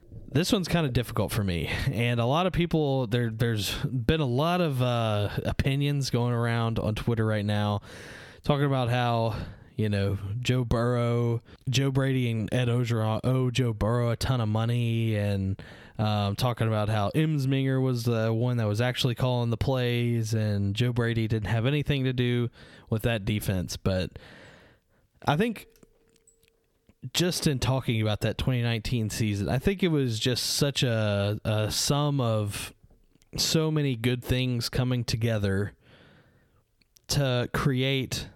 This one's kind of difficult for me. And a lot of people, there, there's there been a lot of uh, opinions going around on Twitter right now talking about how, you know, Joe Burrow, Joe Brady and Ed Ogeron owe Joe Burrow a ton of money and um, talking about how Emsminger was the one that was actually calling the plays and Joe Brady didn't have anything to do with that defense. But I think. Just in talking about that twenty nineteen season, I think it was just such a, a sum of so many good things coming together to create